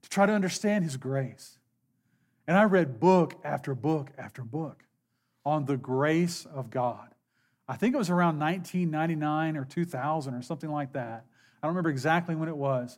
to try to understand His grace. And I read book after book after book on the grace of God. I think it was around 1999 or 2000 or something like that. I don't remember exactly when it was.